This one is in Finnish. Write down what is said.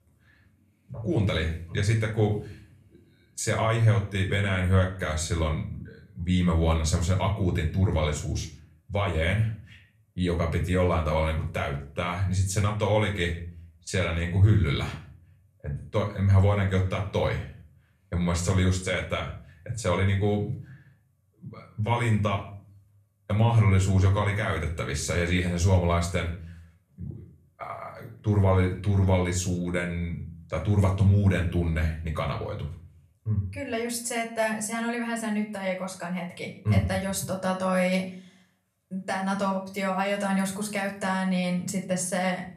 kuunteli. Ja sitten kun se aiheutti Venäjän hyökkäys silloin viime vuonna semmoisen akuutin turvallisuusvajeen, joka piti jollain tavalla niinku täyttää, niin sitten se NATO olikin siellä niinku hyllyllä. Et toi, mehän voidaankin ottaa toi. Ja mun mielestä se oli just se, että, että se oli niinku valinta Mahdollisuus, joka oli käytettävissä, ja siihen se suomalaisten äh, turvallisuuden tai turvattomuuden tunne niin kanavoitu. Mm. Kyllä, just se, että sehän oli vähän se nyt tai ei koskaan hetki, mm. että jos tota tämä NATO-optio aiotaan joskus käyttää, niin sitten se